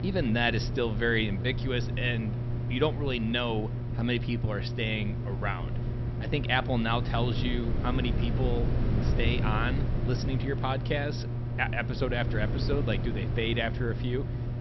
even that is still very ambiguous, and you don't really know how many people are staying around. I think Apple now tells you how many people stay on listening to your podcast episode after episode like do they fade after a few